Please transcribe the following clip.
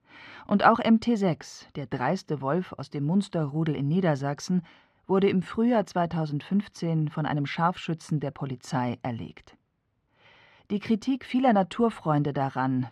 Und auch MT6, der dreiste Wolf aus dem Munsterrudel in Niedersachsen, wurde im Frühjahr 2015 von einem Scharfschützen der Polizei erlegt. Die Kritik vieler Naturfreunde daran